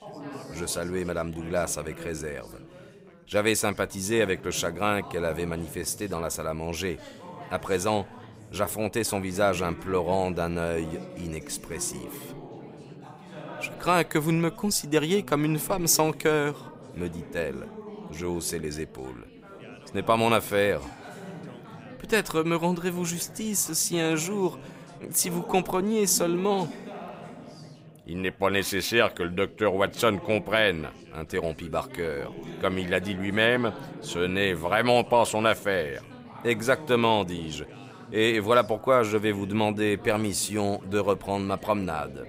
Je saluai Madame Douglas avec réserve. J'avais sympathisé avec le chagrin qu'elle avait manifesté dans la salle à manger. À présent, j'affrontais son visage implorant d'un œil inexpressif. Je crains que vous ne me considériez comme une femme sans cœur, me dit-elle. Je haussai les épaules. Ce n'est pas mon affaire. Peut-être me rendrez-vous justice si un jour, si vous compreniez seulement. Il n'est pas nécessaire que le docteur Watson comprenne, interrompit Barker. Comme il l'a dit lui-même, ce n'est vraiment pas son affaire. Exactement, dis-je, et voilà pourquoi je vais vous demander permission de reprendre ma promenade.